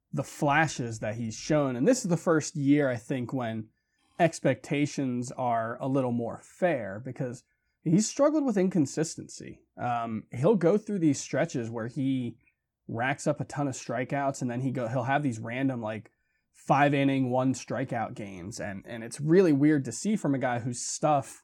the flashes that he's shown. And this is the first year, I think, when expectations are a little more fair because he's struggled with inconsistency. Um, he'll go through these stretches where he racks up a ton of strikeouts and then he go he'll have these random like Five inning, one strikeout games, and and it's really weird to see from a guy whose stuff